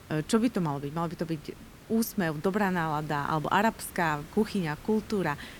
Čo by to malo byť? Malo by to byť úsmev, dobrá nálada, alebo arabská kuchyňa, kultúra,